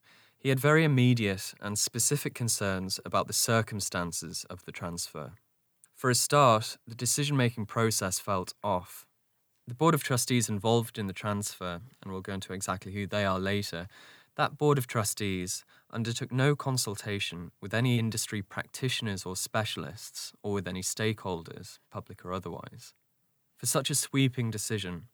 he had very immediate and specific concerns about the circumstances of the transfer. For a start, the decision making process felt off. The Board of Trustees involved in the transfer, and we'll go into exactly who they are later, that Board of Trustees undertook no consultation with any industry practitioners or specialists, or with any stakeholders, public or otherwise. For such a sweeping decision,